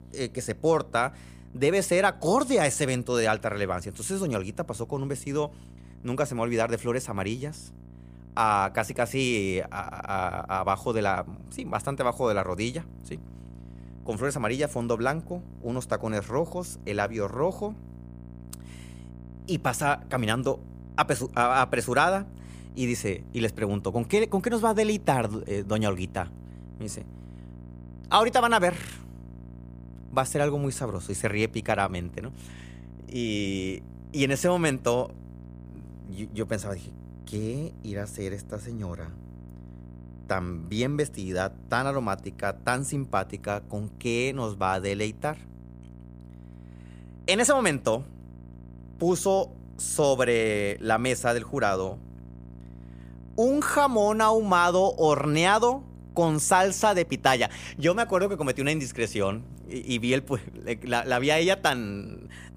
eh, que se porta debe ser acorde a ese evento de alta relevancia. Entonces Doña Olguita pasó con un vestido, nunca se me va a olvidar, de flores amarillas, a, casi, casi a, a, a abajo de la, sí, bastante abajo de la rodilla, sí, con flores amarillas, fondo blanco, unos tacones rojos, el labio rojo y pasa caminando, apresurada y dice, y les pregunto, ¿con qué, ¿con qué nos va a deleitar, doña Olguita? Me dice, ahorita van a ver, va a ser algo muy sabroso y se ríe picaramente, ¿no? Y, y en ese momento, yo, yo pensaba, dije, ¿qué irá a hacer esta señora tan bien vestida, tan aromática, tan simpática, con qué nos va a deleitar? En ese momento, puso sobre la mesa del jurado, un jamón ahumado horneado con salsa de pitaya. Yo me acuerdo que cometí una indiscreción y, y vi el, la, la vi a ella tan,